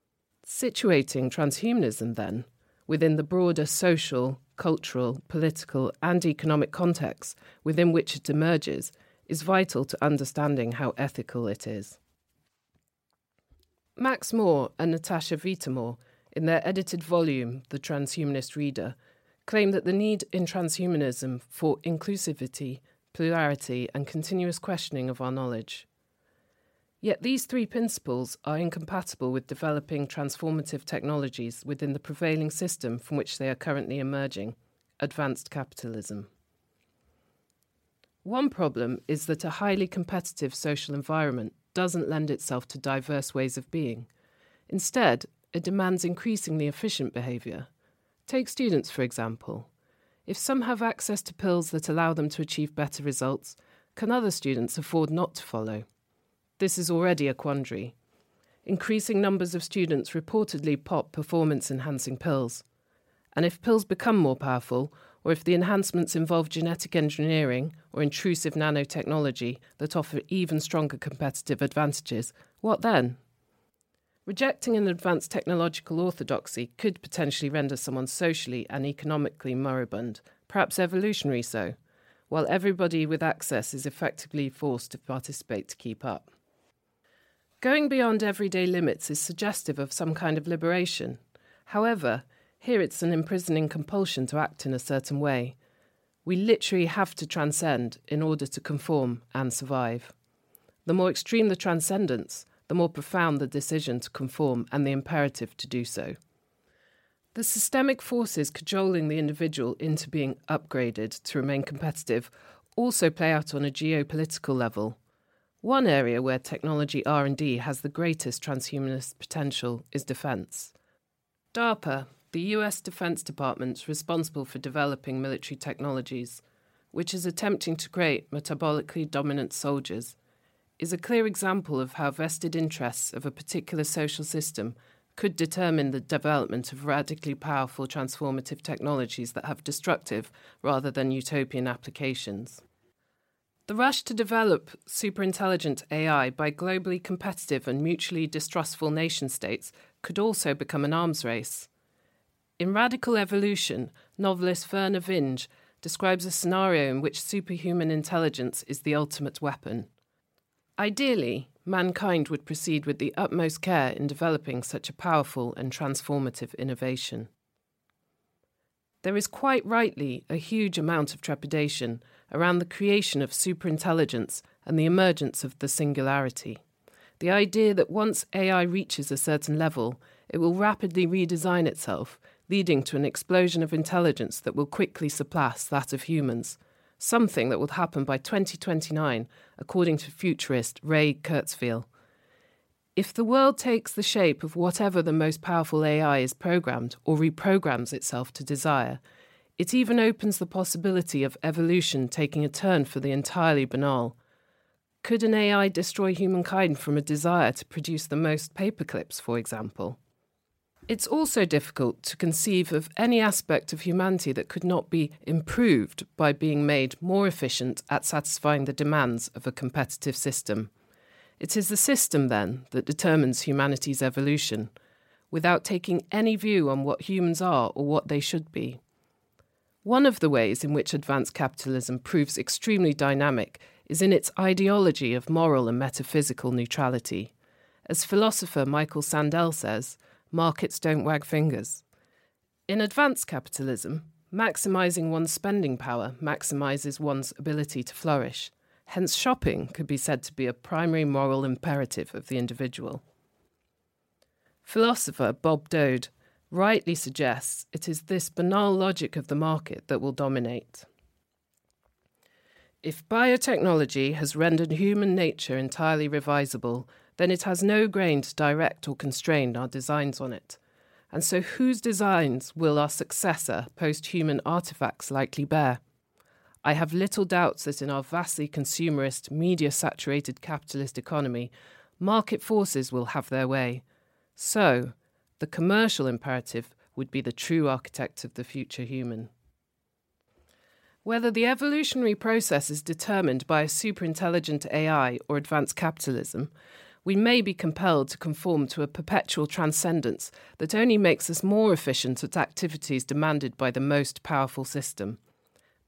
Situating transhumanism, then, within the broader social, cultural, political, and economic contexts within which it emerges, is vital to understanding how ethical it is. Max Moore and Natasha Vitamore in their edited volume the transhumanist reader claim that the need in transhumanism for inclusivity plurality and continuous questioning of our knowledge yet these three principles are incompatible with developing transformative technologies within the prevailing system from which they are currently emerging advanced capitalism one problem is that a highly competitive social environment doesn't lend itself to diverse ways of being instead Demands increasingly efficient behaviour. Take students, for example. If some have access to pills that allow them to achieve better results, can other students afford not to follow? This is already a quandary. Increasing numbers of students reportedly pop performance enhancing pills. And if pills become more powerful, or if the enhancements involve genetic engineering or intrusive nanotechnology that offer even stronger competitive advantages, what then? Rejecting an advanced technological orthodoxy could potentially render someone socially and economically moribund, perhaps evolutionary so, while everybody with access is effectively forced to participate to keep up. Going beyond everyday limits is suggestive of some kind of liberation. However, here it's an imprisoning compulsion to act in a certain way. We literally have to transcend in order to conform and survive. The more extreme the transcendence, the more profound the decision to conform and the imperative to do so the systemic forces cajoling the individual into being upgraded to remain competitive also play out on a geopolitical level one area where technology r&d has the greatest transhumanist potential is defense darpa the u.s defense department responsible for developing military technologies which is attempting to create metabolically dominant soldiers is a clear example of how vested interests of a particular social system could determine the development of radically powerful transformative technologies that have destructive rather than utopian applications the rush to develop superintelligent ai by globally competitive and mutually distrustful nation states could also become an arms race in radical evolution novelist werner vinge describes a scenario in which superhuman intelligence is the ultimate weapon Ideally, mankind would proceed with the utmost care in developing such a powerful and transformative innovation. There is quite rightly a huge amount of trepidation around the creation of superintelligence and the emergence of the singularity. The idea that once AI reaches a certain level, it will rapidly redesign itself, leading to an explosion of intelligence that will quickly surpass that of humans. Something that will happen by 2029, according to futurist Ray Kurzweil. If the world takes the shape of whatever the most powerful AI is programmed or reprograms itself to desire, it even opens the possibility of evolution taking a turn for the entirely banal. Could an AI destroy humankind from a desire to produce the most paperclips, for example? It's also difficult to conceive of any aspect of humanity that could not be improved by being made more efficient at satisfying the demands of a competitive system. It is the system, then, that determines humanity's evolution, without taking any view on what humans are or what they should be. One of the ways in which advanced capitalism proves extremely dynamic is in its ideology of moral and metaphysical neutrality. As philosopher Michael Sandel says, Markets don't wag fingers. In advanced capitalism, maximizing one's spending power maximizes one's ability to flourish. Hence, shopping could be said to be a primary moral imperative of the individual. Philosopher Bob Dode rightly suggests it is this banal logic of the market that will dominate. If biotechnology has rendered human nature entirely revisable, then it has no grain to direct or constrain our designs on it. And so whose designs will our successor post-human artifacts likely bear? I have little doubts that in our vastly consumerist, media-saturated capitalist economy, market forces will have their way. So, the commercial imperative would be the true architect of the future human. Whether the evolutionary process is determined by a superintelligent AI or advanced capitalism, we may be compelled to conform to a perpetual transcendence that only makes us more efficient at activities demanded by the most powerful system.